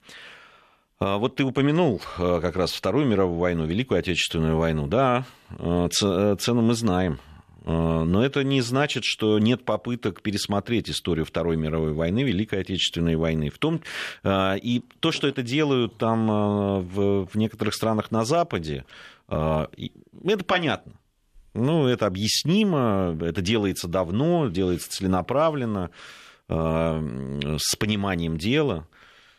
Вот ты упомянул как раз Вторую мировую войну, Великую Отечественную войну. Да, цену мы знаем. Но это не значит, что нет попыток пересмотреть историю Второй мировой войны, Великой Отечественной войны. В том, и то, что это делают там в некоторых странах на Западе, это понятно. Ну, это объяснимо, это делается давно, делается целенаправленно, с пониманием дела.